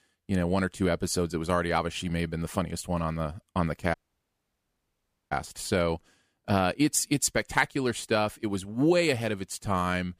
you know, one or two episodes it was already obvious she may have been the funniest one on the on the cast. So uh it's it's spectacular stuff. It was way ahead of its time